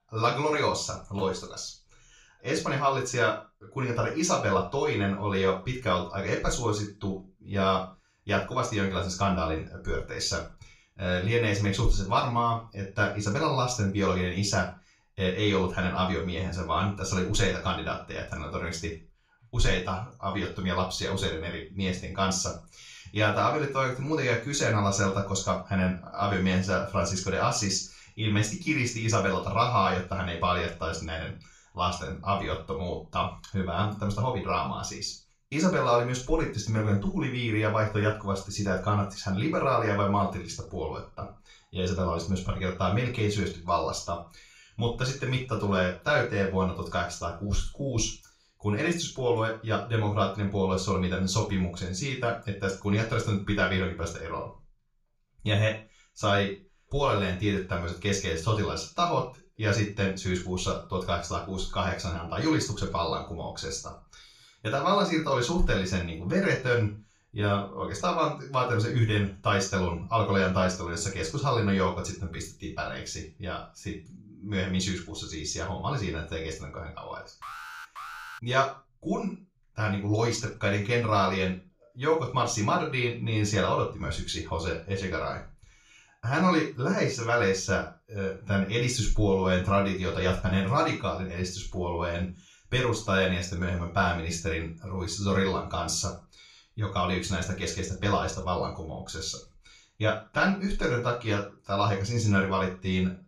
La Gloriosa, loistokas. Espanjan hallitsija kuningatar Isabella II oli jo pitkään aika epäsuosittu, ja Jatkuvasti jonkinlaisen skandaalin pyörteissä. Lienee esimerkiksi suhteellisen varmaa, että Isabellan lasten biologinen isä ei ollut hänen aviomiehensä, vaan tässä oli useita kandidaatteja, että hänellä on todennäköisesti useita aviottomia lapsia useiden eri miesten kanssa. Ja tämä avioliitto oikeasti muutenkin kyseenalaiselta, koska hänen aviomiehensä Francisco de Assis ilmeisesti kiristi Isabellalta rahaa, jotta hän ei paljattaisi näiden lasten aviottomuutta. Hyvää, tämmöistä Hovidraamaa siis. Isabella oli myös poliittisesti melkoinen tuuliviiri ja vaihtoi jatkuvasti sitä, että kannattis hän liberaalia vai maltillista puoluetta. Ja Isabella oli myös pari kertaa melkein syösty vallasta. Mutta sitten mitta tulee täyteen vuonna 1866, kun edistyspuolue ja demokraattinen puolue solmii tämmöisen sopimuksen siitä, että kun kunniattarista pitää vihdoinkin päästä eroon. Ja he sai puolelleen tietyt tämmöiset keskeiset sotilaiset tahot, ja sitten syyskuussa 1868 hän antaa julistuksen vallankumouksesta. Ja tämä vallansiirto oli suhteellisen niin kuin veretön ja oikeastaan vain vaati tämmöisen yhden taistelun, alkoleen taistelun, jossa keskushallinnon joukot sitten pistettiin päreiksi. Ja sitten myöhemmin syyskuussa siis, ja homma oli siinä, että ei kestänyt kauhean, kauhean edes. Ja kun tähän niin kuin loistokkaiden kenraalien joukot marssi Mardiin, niin siellä odotti myös yksi Jose Echegaray. Hän oli läheisissä väleissä tämän edistyspuolueen traditiota jatkaneen radikaalin edistyspuolueen perustajan ja sitten myöhemmän pääministerin Ruiz Zorillan kanssa, joka oli yksi näistä keskeistä pelaajista vallankumouksessa. Ja tämän yhteyden takia tämä lahjakas insinööri valittiin